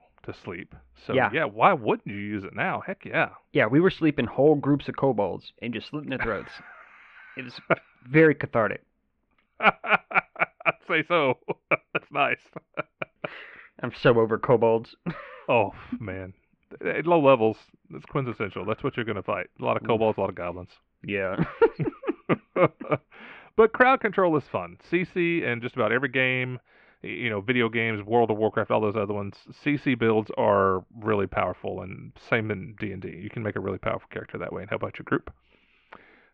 to sleep. So, yeah. yeah, why wouldn't you use it now? Heck yeah. Yeah, we were sleeping whole groups of kobolds and just slipping their throats. it was very cathartic i'd say so that's nice i'm so over kobolds oh man At low levels that's quintessential that's what you're gonna fight a lot of kobolds Oof. a lot of goblins yeah but crowd control is fun cc and just about every game you know video games world of warcraft all those other ones cc builds are really powerful and same in d&d you can make a really powerful character that way and how about your group